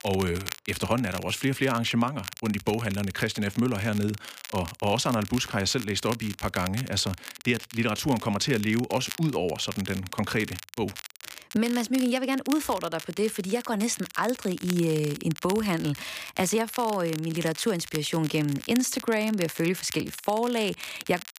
og øh, efterhånden er der jo også flere og flere arrangementer rundt i boghandlerne Christian F. Møller hernede. Og, og også Arnold busk har jeg selv læst op i et par gange. Altså det at litteraturen kommer til at leve også ud over sådan den konkrete bog. Men Mads Myggen, jeg vil gerne udfordre dig på det, fordi jeg går næsten aldrig i øh, en boghandel. Altså, jeg får øh, min litteraturinspiration gennem Instagram ved at følge forskellige forlag. Jeg